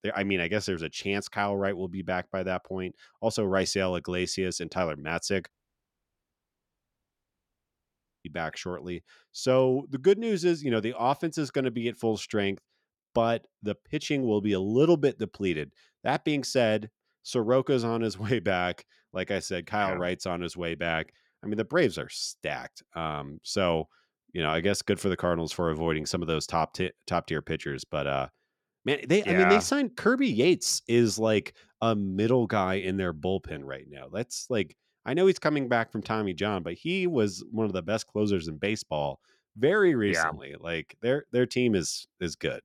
there, I mean, I guess there's a chance Kyle Wright will be back by that point. Also, Rysel Iglesias and Tyler Matzik back shortly. So the good news is, you know, the offense is going to be at full strength, but the pitching will be a little bit depleted. That being said, Soroka's on his way back. Like I said, Kyle yeah. Wright's on his way back. I mean the Braves are stacked, um, so you know I guess good for the Cardinals for avoiding some of those top t- top tier pitchers. But uh, man, they yeah. I mean they signed Kirby Yates is like a middle guy in their bullpen right now. That's like I know he's coming back from Tommy John, but he was one of the best closers in baseball very recently. Yeah. Like their their team is is good.